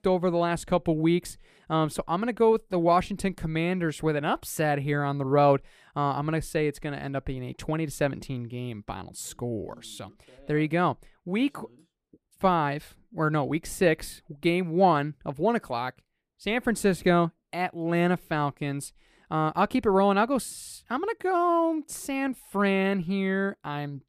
over the last couple weeks um, so i'm going to go with the washington commanders with an upset here on the road uh, i'm going to say it's going to end up being a 20 to 17 game final score so there you go week five or no week six game one of one o'clock san francisco atlanta falcons uh, I'll keep it rolling. I'll go, I'm going to go San Fran here. I'm